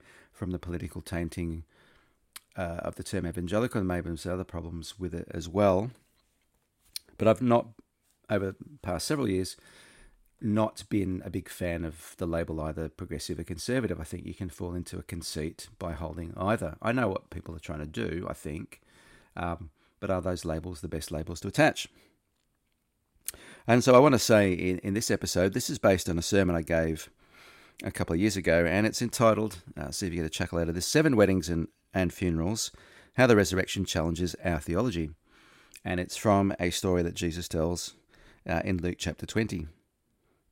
from the political tainting uh, of the term evangelical and maybe some other problems with it as well. But I've not, over the past several years, not been a big fan of the label either progressive or conservative. I think you can fall into a conceit by holding either. I know what people are trying to do, I think, um, but are those labels the best labels to attach? And so I want to say in, in this episode, this is based on a sermon I gave a couple of years ago, and it's entitled, uh, see if you get a chuckle out of this Seven Weddings and, and Funerals How the Resurrection Challenges Our Theology. And it's from a story that Jesus tells uh, in Luke chapter 20.